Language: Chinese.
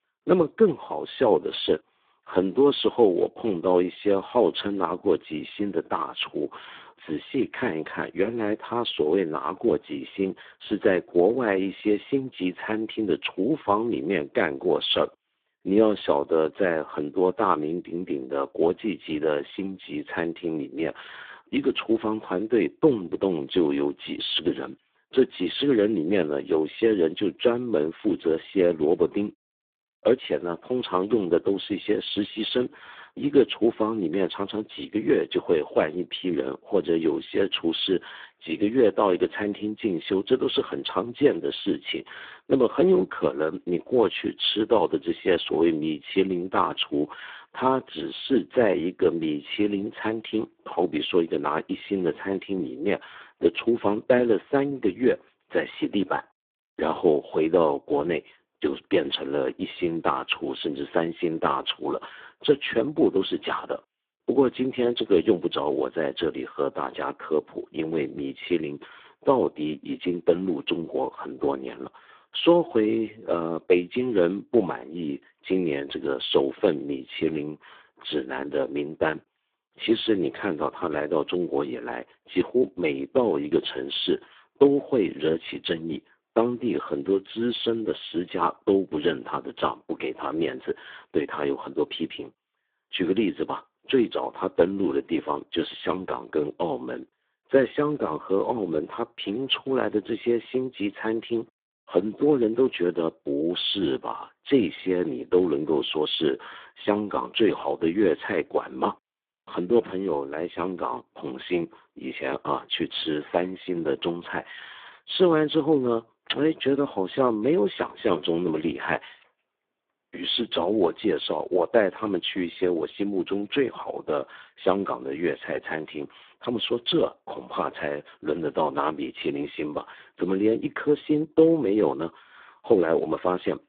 那么更好笑的是。很多时候，我碰到一些号称拿过几星的大厨，仔细看一看，原来他所谓拿过几星，是在国外一些星级餐厅的厨房里面干过事儿。你要晓得，在很多大名鼎鼎的国际级的星级餐厅里面，一个厨房团队动不动就有几十个人，这几十个人里面呢，有些人就专门负责切萝卜丁。而且呢，通常用的都是一些实习生，一个厨房里面常常几个月就会换一批人，或者有些厨师几个月到一个餐厅进修，这都是很常见的事情。那么很有可能，你过去吃到的这些所谓米其林大厨，他只是在一个米其林餐厅，好比说一个拿一星的餐厅里面的厨房待了三个月，在洗地板，然后回到国内。就变成了一星大厨，甚至三星大厨了，这全部都是假的。不过今天这个用不着我在这里和大家科普，因为米其林到底已经登陆中国很多年了。说回呃，北京人不满意今年这个首份米其林指南的名单，其实你看到他来到中国以来，几乎每到一个城市都会惹起争议。当地很多资深的食家都不认他的账，不给他面子，对他有很多批评。举个例子吧，最早他登陆的地方就是香港跟澳门，在香港和澳门，他评出来的这些星级餐厅，很多人都觉得不是吧？这些你都能够说是香港最好的粤菜馆吗？很多朋友来香港捧星，以前啊去吃三星的中菜，吃完之后呢？诶、哎、觉得好像没有想象中那么厉害，于是找我介绍，我带他们去一些我心目中最好的香港的粤菜餐厅。他们说这恐怕才轮得到拿米其林星吧？怎么连一颗星都没有呢？后来我们发现